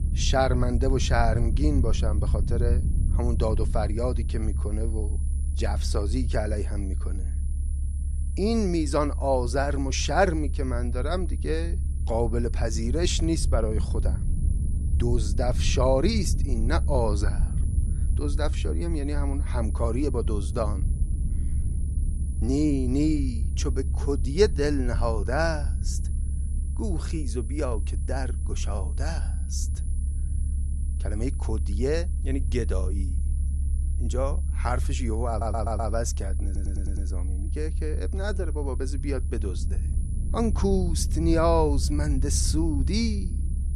شرمنده و شرمگین باشم به خاطر همون داد و فریادی که میکنه و جفسازی که علیه هم میکنه این میزان آزرم و شرمی که من دارم دیگه قابل پذیرش نیست برای خودم دزدفشاری است این نه آزرم دوزدفشاری هم یعنی همون همکاری با دزدان نی نی چو به کدیه دل نهاده است گو خیز و بیا که در گشاده است کلمه کدیه یعنی گدایی اینجا حرفش یهو عوض کرد نظامی میگه که اب نداره بابا بذار بیاد بدزده آن کوست نیازمند سودی